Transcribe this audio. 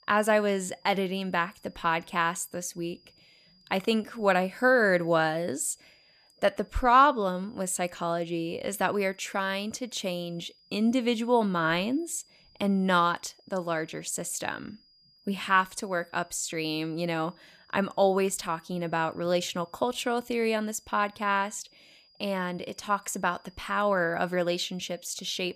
as I was editing back the podcast this week, I think what I heard was that the problem with psychology is that we are trying to change individual minds and not the larger system. We have to work upstream. You know, I'm always talking about relational cultural theory on this podcast. And it talks about the power of relationships to